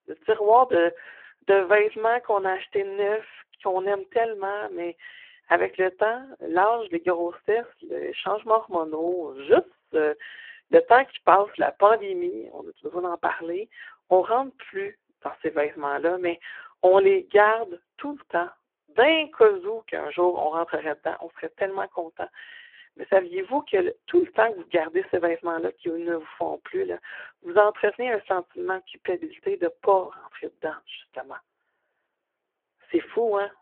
le tiroir de, de vêtements qu'on a achetés neufs, qu'on aime tellement, mais avec le temps, l'âge, les grossesses, les changements hormonaux, juste euh, le temps qui passe, la pandémie, on a plus besoin d'en parler, on ne rentre plus dans ces vêtements-là, mais on les garde tout le temps, d'un cas où qu'un jour on rentrerait dedans, on serait tellement content. Mais saviez-vous que le, tout le temps que vous gardez ces vêtements-là qui ne vous font plus, là, vous entretenez un sentiment de culpabilité de ne pas rentrer dedans, justement? C'est fou, hein?